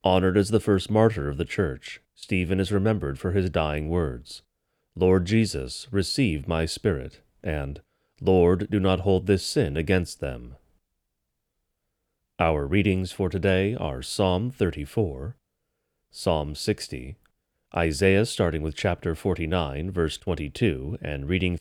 Honored as the first martyr of the Church, Stephen is remembered for his dying words: Lord Jesus, receive my Spirit, and, Lord, do not hold this sin against them. Our readings for today are Psalm 34, Psalm 60, Isaiah starting with chapter 49, verse 22, and reading